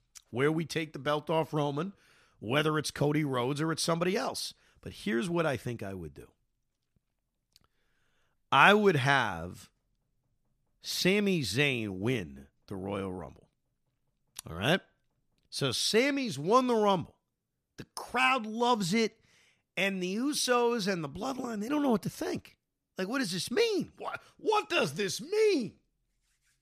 where we take the belt off roman whether it's cody rhodes or it's somebody else but here's what i think i would do i would have sammy zayn win the royal rumble all right so sammy's won the rumble the crowd loves it and the Usos and the bloodline, they don't know what to think. Like, what does this mean? What, what does this mean?